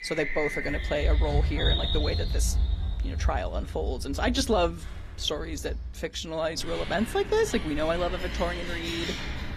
So they both are going to play a role here in like the way that this, you know, trial unfolds. And so I just love stories that fictionalize real events like this. Like we know I love a Victorian read.